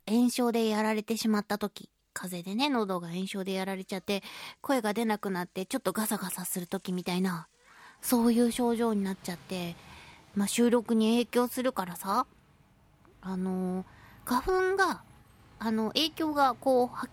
炎症でやられてしまった時。風邪でね、喉が炎症でやられちゃって、声が出なくなって、ちょっとガサガサするときみたいな、そういう症状になっちゃって、まあ、収録に影響するからさ、あの、花粉が、あの、影響が、こう、は